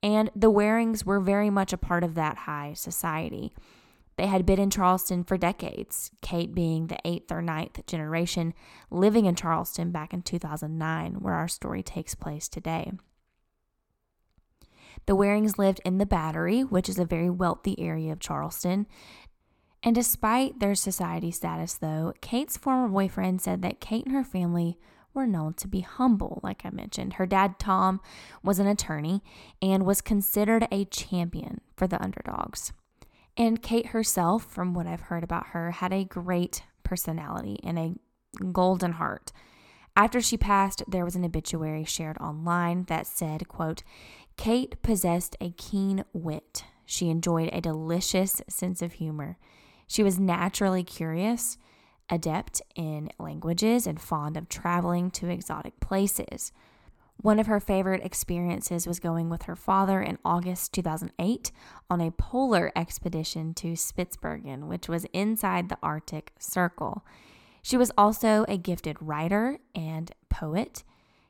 And the Warings were very much a part of that high society. They had been in Charleston for decades, Kate being the eighth or ninth generation living in Charleston back in 2009, where our story takes place today. The Warings lived in the Battery, which is a very wealthy area of Charleston. And despite their society status, though, Kate's former boyfriend said that Kate and her family were known to be humble like I mentioned her dad Tom was an attorney and was considered a champion for the underdogs and Kate herself from what I've heard about her had a great personality and a golden heart after she passed there was an obituary shared online that said quote Kate possessed a keen wit she enjoyed a delicious sense of humor she was naturally curious Adept in languages and fond of traveling to exotic places. One of her favorite experiences was going with her father in August 2008 on a polar expedition to Spitsbergen, which was inside the Arctic Circle. She was also a gifted writer and poet.